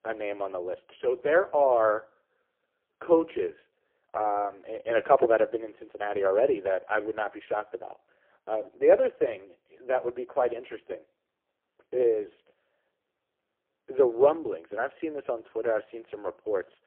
A name on the list. So there are coaches in um, a couple that have been in Cincinnati already that I would not be shocked about. Um, the other thing that would be quite interesting is the rumblings, and I've seen this on Twitter. I've seen some reports